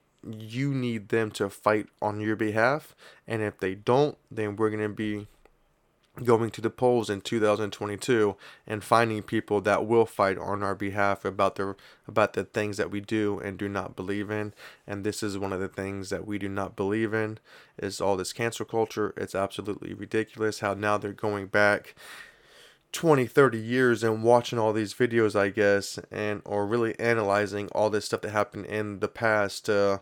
you need them to fight on your behalf. And if they don't, then we're going to be going to the polls in 2022 and finding people that will fight on our behalf about the about the things that we do and do not believe in and this is one of the things that we do not believe in is all this cancer culture it's absolutely ridiculous how now they're going back 20 30 years and watching all these videos i guess and or really analyzing all this stuff that happened in the past uh